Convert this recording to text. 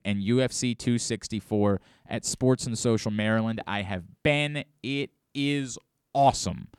and UFC 264 at Sports and Social Maryland. I have been it is awesome.